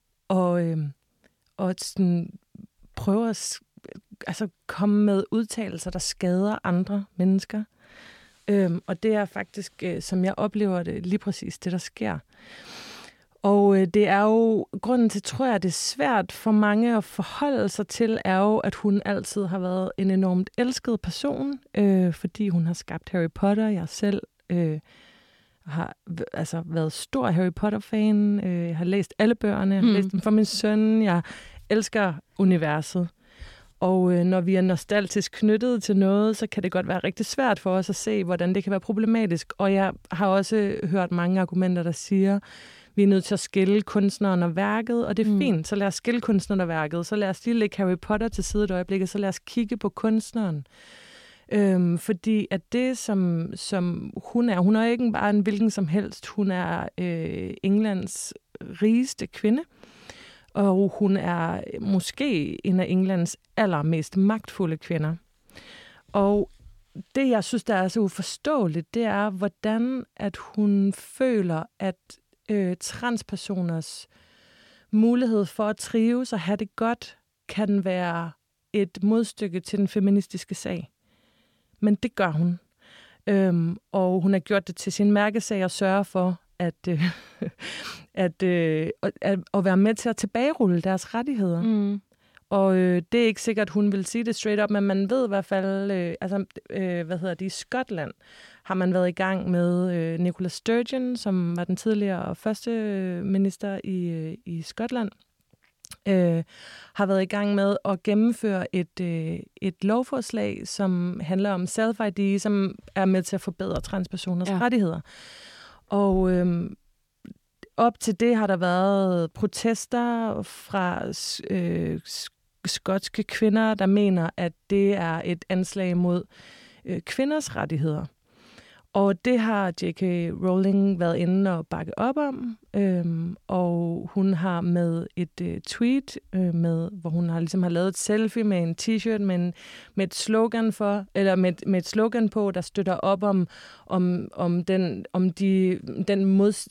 øh, at sådan prøve at Altså komme med udtalelser, der skader andre mennesker, øhm, og det er faktisk, øh, som jeg oplever det lige præcis, det der sker. Og øh, det er jo grunden til tror jeg, det er svært for mange at forholde sig til, er jo, at hun altid har været en enormt elsket person, øh, fordi hun har skabt Harry Potter. Jeg selv øh, har altså været stor Harry Potter-fan. Jeg har læst alle bøgerne. Jeg har mm. læst dem for min søn, jeg elsker universet. Og øh, når vi er nostalgisk knyttet til noget, så kan det godt være rigtig svært for os at se, hvordan det kan være problematisk. Og jeg har også hørt mange argumenter, der siger, at vi er nødt til at skille kunstneren og værket, og det er mm. fint, så lad os skille kunstneren og værket, så lad os lige lægge Harry Potter til side et øjeblik, og så lad os kigge på kunstneren. Øhm, fordi at det, som, som hun er, hun er ikke bare en barn, hvilken som helst, hun er øh, Englands rigeste kvinde. Og hun er måske en af Englands allermest magtfulde kvinder. Og det, jeg synes, der er så uforståeligt, det er, hvordan at hun føler, at øh, transpersoners mulighed for at trives og have det godt, kan være et modstykke til den feministiske sag. Men det gør hun. Øh, og hun har gjort det til sin mærkesag at sørge for, at, øh, at, øh, at, at være med til at tilbagerulle deres rettigheder. Mm. Og øh, det er ikke sikkert, at hun vil sige det straight up, men man ved i hvert fald, øh, altså, øh, hvad hedder det i Skotland, har man været i gang med øh, Nicola Sturgeon, som var den tidligere første minister i, øh, i Skotland, øh, har været i gang med at gennemføre et, øh, et lovforslag, som handler om self-ID, som er med til at forbedre transpersoners ja. rettigheder. Og øhm, op til det har der været protester fra øh, skotske kvinder, der mener, at det er et anslag mod øh, kvinders rettigheder. Og det har J.K. Rowling været inde og bakke op om, øhm, og hun har med et øh, tweet, øh, med, hvor hun har, ligesom har lavet et selfie med en t-shirt, med, en, med, et slogan for, eller med, med, et slogan på, der støtter op om, om, om, den, om de, den, mod,